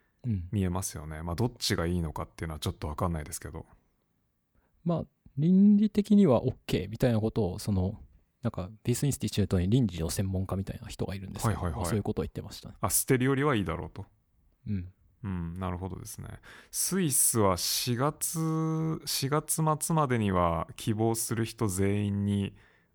見えますよね、うん、まあどっちがいいのかっていうのはちょっと分かんないですけど。まあ、倫理的には OK みたいなことをビースインスティチュートに倫理の専門家みたいな人がいるんですけど、はいはい、そういうことを言ってました、ね、あ捨てるよりはいいだろうとうん、うん、なるほどですねスイスは4月4月末までには希望する人全員に